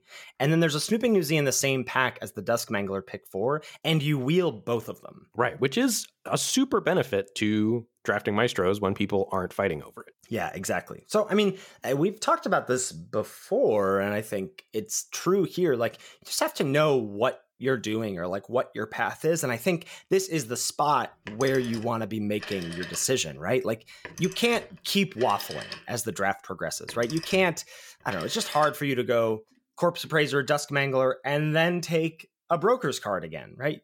and then there's a Snooping Newsy in the same pack as the Dusk Mangler pick four, and you wheel both of them. Right, which is a super benefit to. Drafting maestros when people aren't fighting over it. Yeah, exactly. So, I mean, we've talked about this before, and I think it's true here. Like, you just have to know what you're doing or like what your path is. And I think this is the spot where you want to be making your decision, right? Like, you can't keep waffling as the draft progresses, right? You can't, I don't know, it's just hard for you to go Corpse Appraiser, Dusk Mangler, and then take a broker's card again, right?